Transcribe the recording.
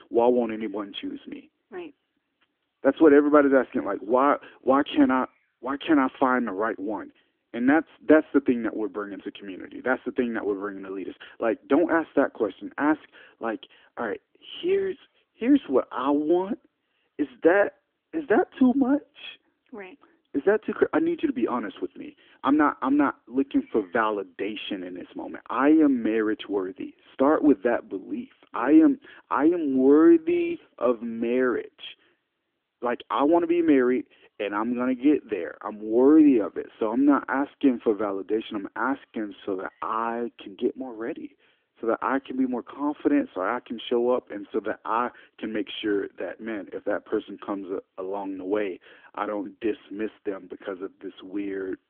why won't anyone choose me right that's what everybody's asking like why why can't i why can't i find the right one and that's that's the thing that we're bringing to community. That's the thing that we're bringing to leaders. Like, don't ask that question. Ask like, all right, here's here's what I want. Is that is that too much? Right. Is that too? Cr- I need you to be honest with me. I'm not. I'm not looking for validation in this moment. I am marriage worthy. Start with that belief. Right. I am. I am worthy of marriage. Like I want to be married. And I'm gonna get there. I'm worthy of it. So I'm not asking for validation. I'm asking so that I can get more ready, so that I can be more confident, so that I can show up, and so that I can make sure that, man, if that person comes a- along the way, I don't dismiss them because of this weird